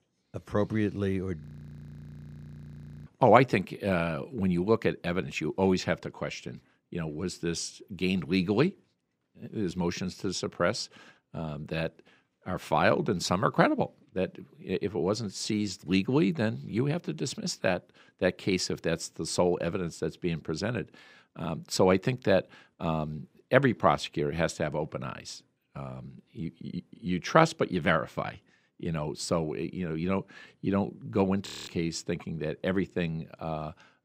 appropriately or Oh, I think uh, when you look at evidence, you always have to question, you know, was this gained legally There's motions to suppress um, that are filed and some are credible that if it wasn't seized legally, then you have to dismiss that that case if that's the sole evidence that's being presented. Um, so I think that, um, Every prosecutor has to have open eyes. Um, you, you, you trust, but you verify. You know, so you know you don't you don't go into case thinking that everything uh,